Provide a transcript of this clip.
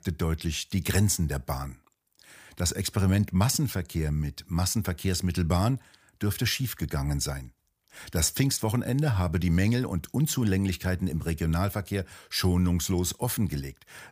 deutlich die Grenzen der Bahn. Das Experiment Massenverkehr mit Massenverkehrsmittelbahn dürfte schiefgegangen sein das pfingstwochenende habe die mängel und unzulänglichkeiten im regionalverkehr schonungslos offengelegt